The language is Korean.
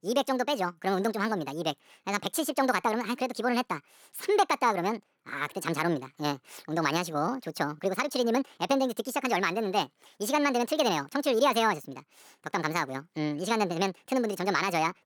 정도 빼죠. 그러면 운동 좀한 겁니다. 200. 한170 정도 갔다 그러면, 아, 그래도 기본은 했다. 300 갔다 그러면, 아, 그때 잠잘 옵니다. 예. 운동 많이 하시고, 좋죠. 그리고 4 6 7 1님은 f m 댕지 듣기 시작한 지 얼마 안 됐는데, 이 시간만 되면 틀게 되네요. 청취를 1위 하세요. 하셨습니다. 덕담 감사하고요. 음, 이 시간만 되면 트는 분들이 점점 많아져야